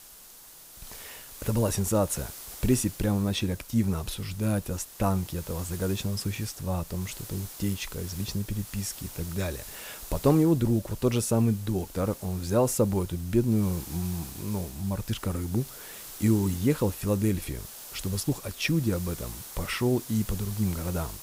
Это была сенсация прессе прямо начали активно обсуждать останки этого загадочного существа, о том, что это утечка из личной переписки и так далее. Потом его друг, вот тот же самый доктор, он взял с собой эту бедную, ну, мартышка-рыбу и уехал в Филадельфию, чтобы слух о чуде об этом пошел и по другим городам.